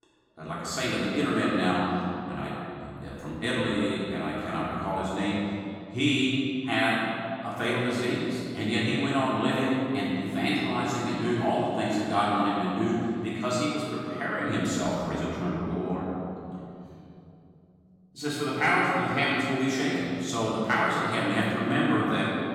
like a saint of the internet now, and I from Italy, and I cannot recall his name. He. Had a fatal disease, and yet he went on living and evangelizing and doing all the things that God wanted him to do because he was preparing himself for his eternal reward. He says, "For the powers of the heavens will be shaken." So, the powers of the heaven—you have to remember that